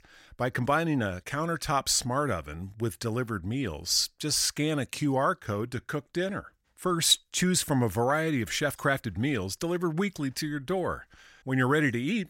By combining a countertop smart oven with delivered meals, just scan a QR code to cook dinner. First, choose from a variety of chef crafted meals delivered weekly to your door. When you're ready to eat,